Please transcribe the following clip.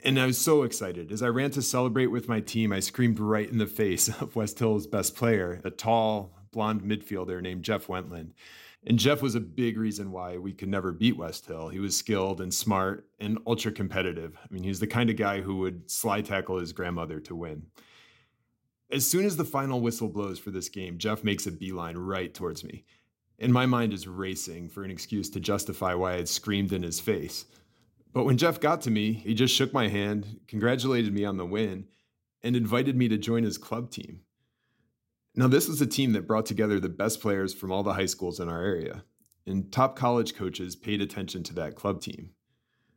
And I was so excited. As I ran to celebrate with my team, I screamed right in the face of West Hill's best player, a tall, blonde midfielder named Jeff Wentland. And Jeff was a big reason why we could never beat West Hill. He was skilled and smart and ultra competitive. I mean, he's the kind of guy who would sly tackle his grandmother to win. As soon as the final whistle blows for this game, Jeff makes a beeline right towards me. And my mind is racing for an excuse to justify why I had screamed in his face. But when Jeff got to me, he just shook my hand, congratulated me on the win, and invited me to join his club team. Now, this was a team that brought together the best players from all the high schools in our area, and top college coaches paid attention to that club team.